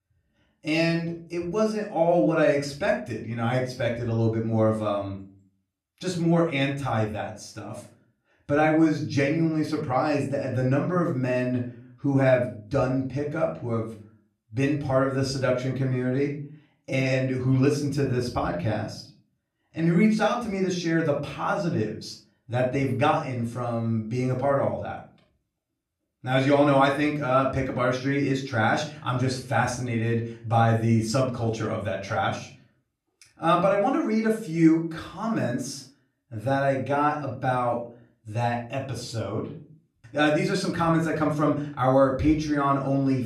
and it wasn't all what I expected. You know, I expected a little bit more of, um, just more anti that stuff. But I was genuinely surprised at the number of men who have done pickup, who have been part of the seduction community, and who listened to this podcast, and who reached out to me to share the positives that they've gotten from being a part of all that. Now, as you all know, I think uh, pickup artistry is trash. I'm just fascinated by the subculture of that trash. Uh, but I want to read a few comments that I got about that episode. Uh, these are some comments that come from our Patreon only